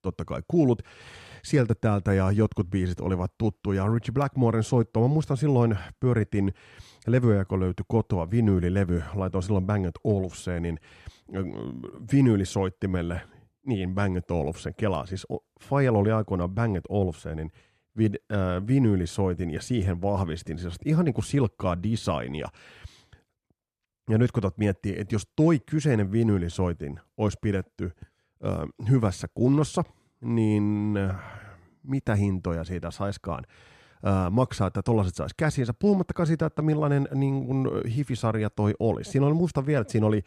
totta kai kuullut sieltä täältä ja jotkut biisit olivat tuttuja. Richie Blackmoren soittoa, muistan silloin pyöritin levyä, joka löytyi kotoa, vinyylilevy, laitoin silloin Bang Olufseen, niin vinyylisoittimelle, niin Banget Olufseen, kelaa siis Fajal oli aikoinaan banget Olufseen, niin Vid, äh, vinylisoitin ja siihen vahvistin ihan niin kuin silkkaa designia ja nyt kun miettii, että jos toi kyseinen vinylisoitin olisi pidetty äh, hyvässä kunnossa, niin äh, mitä hintoja siitä saiskaan äh, maksaa että tollaset saisi käsinsä, puhumattakaan siitä että millainen niin kuin, äh, hifisarja toi olisi. Siinä oli, muista vielä, että siinä oli